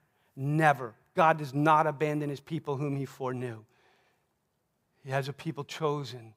Never. God does not abandon his people whom he foreknew. He has a people chosen,